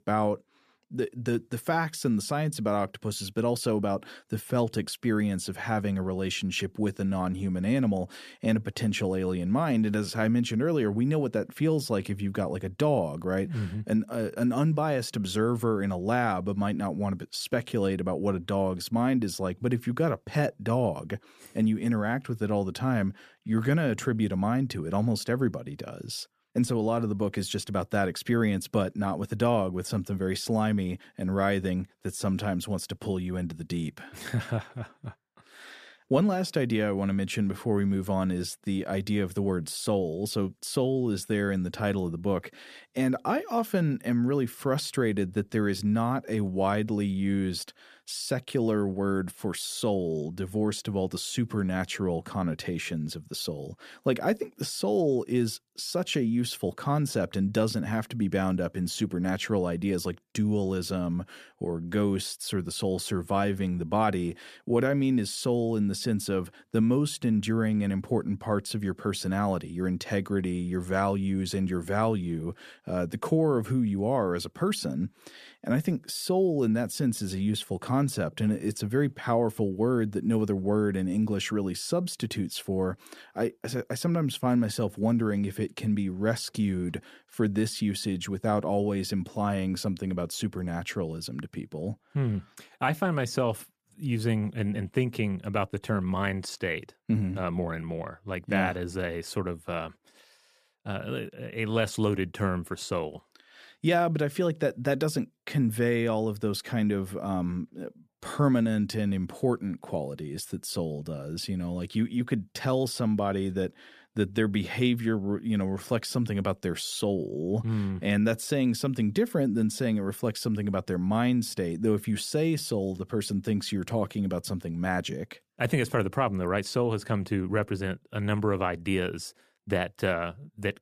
the, the the facts and the science about octopuses, but also about the felt experience of having a relationship with a non human animal and a potential alien mind. And as I mentioned earlier, we know what that feels like if you've got like a dog, right? Mm-hmm. And a, an unbiased observer in a lab might not want to speculate about what a dog's mind is like, but if you've got a pet dog and you interact with it all the time, you're going to attribute a mind to it. Almost everybody does. And so a lot of the book is just about that experience, but not with a dog, with something very slimy and writhing that sometimes wants to pull you into the deep. One last idea I want to mention before we move on is the idea of the word soul. So, soul is there in the title of the book. And I often am really frustrated that there is not a widely used secular word for soul, divorced of all the supernatural connotations of the soul. Like, I think the soul is. Such a useful concept and doesn't have to be bound up in supernatural ideas like dualism or ghosts or the soul surviving the body. What I mean is soul in the sense of the most enduring and important parts of your personality, your integrity, your values, and your value, uh, the core of who you are as a person and i think soul in that sense is a useful concept and it's a very powerful word that no other word in english really substitutes for i, I, I sometimes find myself wondering if it can be rescued for this usage without always implying something about supernaturalism to people hmm. i find myself using and, and thinking about the term mind state mm-hmm. uh, more and more like that, that is a sort of uh, uh, a less loaded term for soul yeah, but I feel like that that doesn't convey all of those kind of um, permanent and important qualities that soul does. You know, like you, you could tell somebody that that their behavior you know reflects something about their soul, mm. and that's saying something different than saying it reflects something about their mind state. Though, if you say soul, the person thinks you're talking about something magic. I think it's part of the problem, though. Right? Soul has come to represent a number of ideas that uh, that.